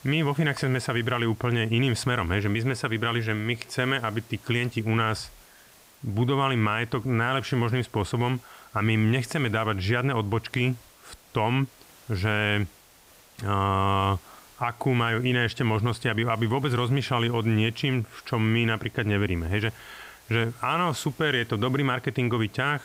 my vo Finaxe sme sa vybrali úplne iným smerom. Hej. Že my sme sa vybrali, že my chceme, aby tí klienti u nás budovali majetok najlepším možným spôsobom a my im nechceme dávať žiadne odbočky v tom, že... Uh, akú majú iné ešte možnosti, aby, aby vôbec rozmýšľali o niečím, v čom my napríklad neveríme. Hej, že, že, áno, super, je to dobrý marketingový ťah,